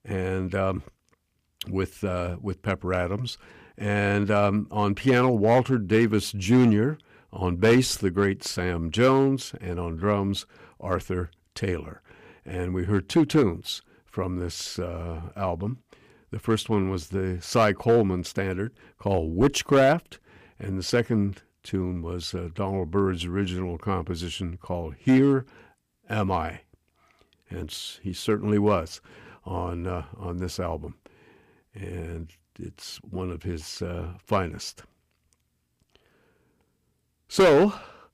and um, with, uh, with pepper adams and um, on piano walter davis jr on bass the great sam jones and on drums arthur taylor and we heard two tunes from this uh, album the first one was the Cy Coleman Standard called Witchcraft, and the second tune was uh, Donald Byrd's original composition called Here Am I. And he certainly was on, uh, on this album, and it's one of his uh, finest. So,